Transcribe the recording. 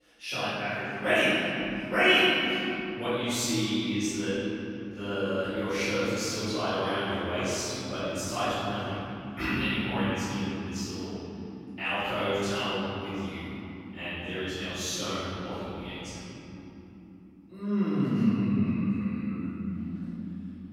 shine it back through randy randy what you see is that the your shirt is still tied around your waist, but is tied to nothing anymore. It is in this little alcove tunnel with you, and there is now stone blocking the exit.